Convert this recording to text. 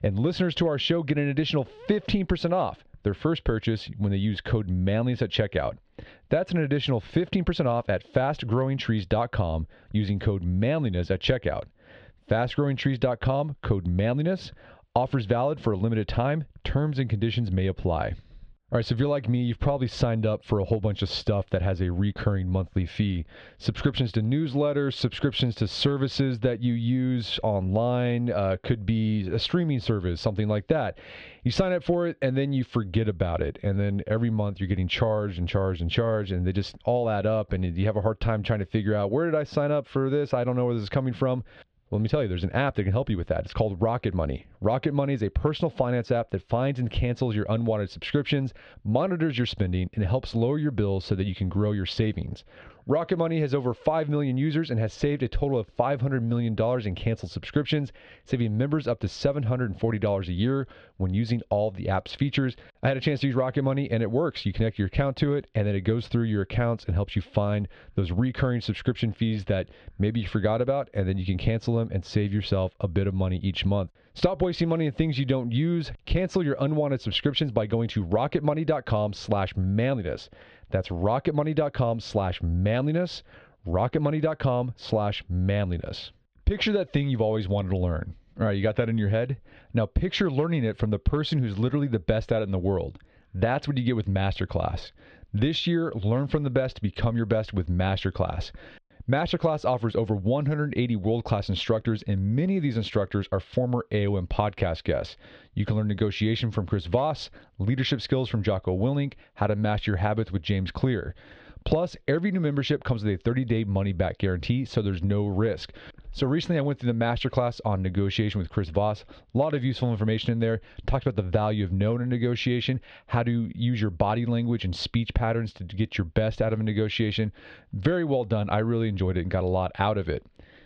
And listeners to our show get an additional 15% off their first purchase when they use code manliness at checkout. That's an additional 15% off at fastgrowingtrees.com using code manliness at checkout. Fastgrowingtrees.com, code manliness, offers valid for a limited time, terms and conditions may apply. All right, so if you're like me, you've probably signed up for a whole bunch of stuff that has a recurring monthly fee. Subscriptions to newsletters, subscriptions to services that you use online, uh, could be a streaming service, something like that. You sign up for it and then you forget about it. And then every month you're getting charged and charged and charged, and they just all add up. And you have a hard time trying to figure out where did I sign up for this? I don't know where this is coming from. Let me tell you, there's an app that can help you with that. It's called Rocket Money. Rocket Money is a personal finance app that finds and cancels your unwanted subscriptions, monitors your spending, and helps lower your bills so that you can grow your savings. Rocket Money has over five million users and has saved a total of five hundred million dollars in canceled subscriptions, saving members up to seven hundred and forty dollars a year when using all of the app's features. I had a chance to use Rocket Money and it works. You connect your account to it, and then it goes through your accounts and helps you find those recurring subscription fees that maybe you forgot about, and then you can cancel them and save yourself a bit of money each month. Stop wasting money on things you don't use. Cancel your unwanted subscriptions by going to RocketMoney.com/manliness. That's rocketmoney.com slash manliness. Rocketmoney.com slash manliness. Picture that thing you've always wanted to learn. All right, you got that in your head? Now picture learning it from the person who's literally the best at it in the world. That's what you get with Masterclass. This year, learn from the best to become your best with Masterclass. Masterclass offers over 180 world class instructors, and many of these instructors are former AOM podcast guests. You can learn negotiation from Chris Voss, leadership skills from Jocko Willink, how to master your habits with James Clear. Plus, every new membership comes with a 30 day money back guarantee, so there's no risk. So recently I went through the masterclass on negotiation with Chris Voss. A lot of useful information in there. Talked about the value of knowing a negotiation, how to use your body language and speech patterns to get your best out of a negotiation. Very well done. I really enjoyed it and got a lot out of it.